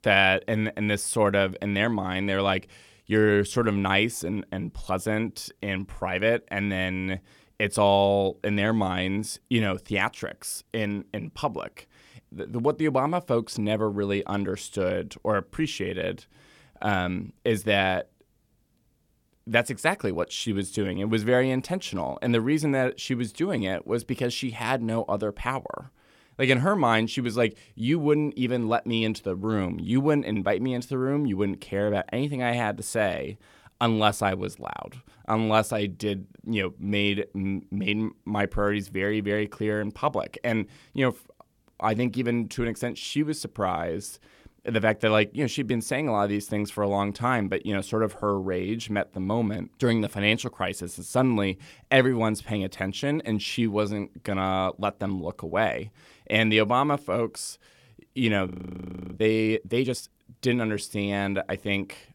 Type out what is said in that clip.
that and and this sort of in their mind, they're like, you're sort of nice and, and pleasant in and private. And then it's all in their minds, you know, theatrics in, in public. The, the, what the Obama folks never really understood or appreciated um, is that, that's exactly what she was doing. It was very intentional. And the reason that she was doing it was because she had no other power. Like in her mind, she was like, you wouldn't even let me into the room. You wouldn't invite me into the room. You wouldn't care about anything I had to say unless I was loud. Unless I did, you know, made m- made my priorities very very clear in public. And, you know, I think even to an extent she was surprised. The fact that, like you know, she'd been saying a lot of these things for a long time, but you know, sort of her rage met the moment during the financial crisis, and suddenly everyone's paying attention, and she wasn't gonna let them look away. And the Obama folks, you know, they they just didn't understand. I think